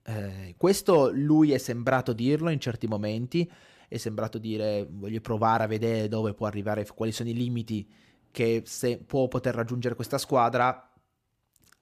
Eh, questo lui è sembrato dirlo in certi momenti, è sembrato dire voglio provare a vedere dove può arrivare, quali sono i limiti che se può poter raggiungere questa squadra,